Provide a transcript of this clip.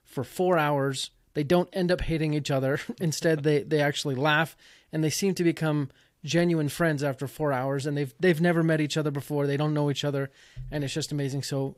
for four hours. They don't end up hating each other. Instead, they, they actually laugh, and they seem to become genuine friends after four hours. And they've they've never met each other before. They don't know each other, and it's just amazing. So